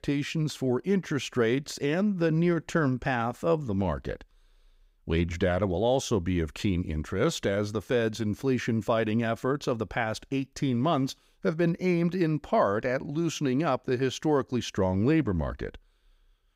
for interest rates and the near term path of the market. Wage data will also be of keen interest, as the Fed's inflation-fighting efforts of the past 18 months have been aimed in part at loosening up the historically strong labor market.